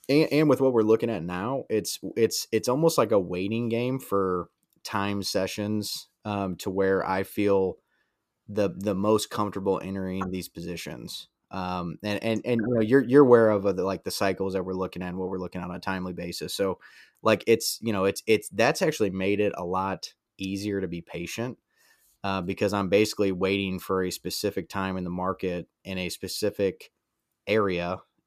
And, and with what we're looking at now, it's it's it's almost like a waiting game for time sessions um, to where I feel the the most comfortable entering these positions. Um, and and and you know you're you're aware of uh, the, like the cycles that we're looking at, and what we're looking at on a timely basis. So, like it's you know it's it's that's actually made it a lot easier to be patient uh, because I'm basically waiting for a specific time in the market in a specific area